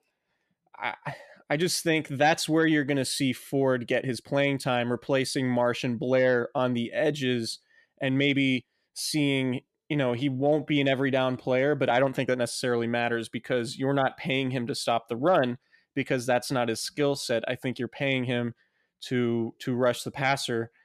I I just think that's where you're gonna see Ford get his playing time, replacing Marsh and Blair on the edges and maybe seeing. You know he won't be an every down player, but I don't think that necessarily matters because you're not paying him to stop the run because that's not his skill set. I think you're paying him to to rush the passer